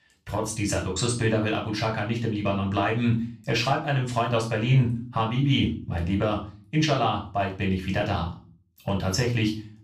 Trotz dieser Luxusbilder will Abu Chaka nicht im Libanon bleiben. Er schreibt einem Freund aus Berlin, Habibi, mein Lieber, inshallah, bald bin ich wieder da. Und tatsächlich,